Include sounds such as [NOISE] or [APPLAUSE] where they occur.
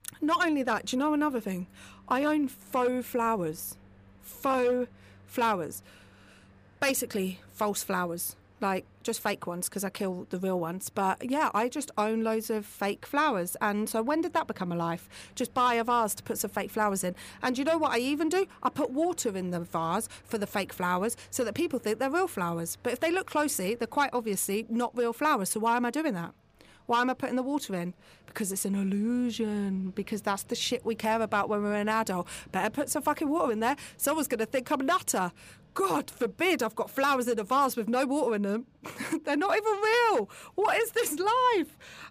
not only that do you know another thing i own faux flowers faux flowers basically false flowers like just fake ones because I kill the real ones. But yeah, I just own loads of fake flowers. And so when did that become a life? Just buy a vase to put some fake flowers in. And you know what I even do? I put water in the vase for the fake flowers so that people think they're real flowers. But if they look closely, they're quite obviously not real flowers. So why am I doing that? Why am I putting the water in? Because it's an illusion. Because that's the shit we care about when we're an adult. Better put some fucking water in there. Someone's gonna think I'm nutter. God forbid I've got flowers in a vase with no water in them. [LAUGHS] they're not even real. What is this life?